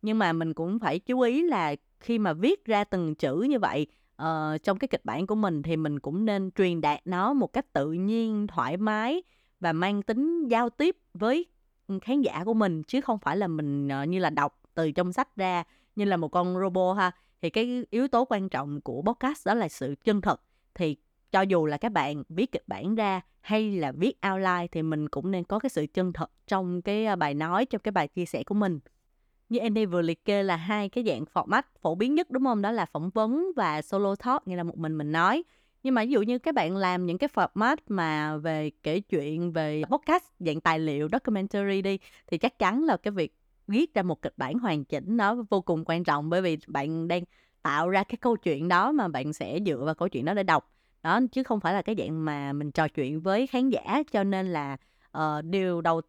nhưng mà mình cũng phải chú ý là khi mà viết ra từng chữ như vậy uh, trong cái kịch bản của mình thì mình cũng nên truyền đạt nó một cách tự nhiên thoải mái và mang tính giao tiếp với khán giả của mình chứ không phải là mình uh, như là đọc từ trong sách ra như là một con robot ha thì cái yếu tố quan trọng của podcast đó là sự chân thật thì cho dù là các bạn viết kịch bản ra hay là viết outline thì mình cũng nên có cái sự chân thật trong cái bài nói trong cái bài chia sẻ của mình như em vừa liệt kê là hai cái dạng format phổ biến nhất đúng không đó là phỏng vấn và solo talk như là một mình mình nói nhưng mà ví dụ như các bạn làm những cái format mà về kể chuyện về podcast dạng tài liệu documentary đi thì chắc chắn là cái việc viết ra một kịch bản hoàn chỉnh nó vô cùng quan trọng bởi vì bạn đang tạo ra cái câu chuyện đó mà bạn sẽ dựa vào câu chuyện đó để đọc đó chứ không phải là cái dạng mà mình trò chuyện với khán giả cho nên là uh, điều đầu